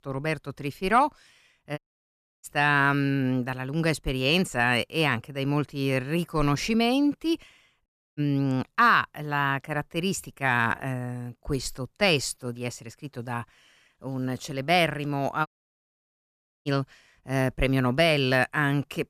Roberto Trifiro, eh, artista mh, dalla lunga esperienza e anche dai molti riconoscimenti Um, ha la caratteristica eh, questo testo di essere scritto da un celeberrimo autore O'Neill eh, premio Nobel anche